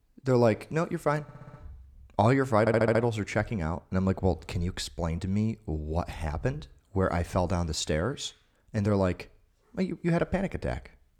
they're like, No, you're fine. All your vitals are checking out. And I'm like, Well, can you explain to me what happened where I fell down the stairs? And they're like, well, you, you had a panic attack.